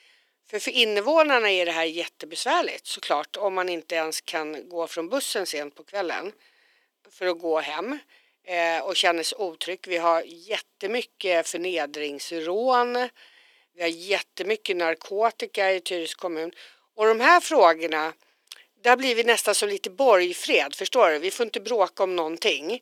För, för invånarna är det här jättebesvärligt såklart, om man inte ens kan gå från bussen sent på kvällen för att gå hem och känner sig otrygg, vi har jättemycket förnedringsrån, vi har jättemycket narkotika i Tyresö kommun och de här frågorna, där blir vi nästan så lite borgfred, förstår du, vi får inte bråka om någonting,